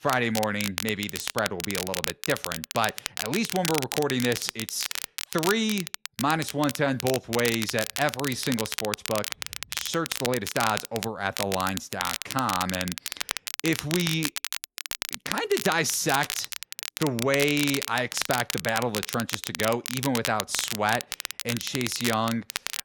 friday morning maybe the spread will be a little bit different but at least when we're recording this it's three minus one ten both ways at every single sports book search the latest odds over at the lines.com and if we kind of dissect the way I expect the Battle of the Trenches to go, even without Sweat and Chase Young